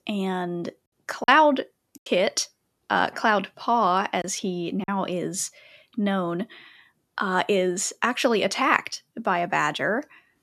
and Cloud Kit, uh, Cloud Paw, as he now is known, uh, is actually attacked by a badger.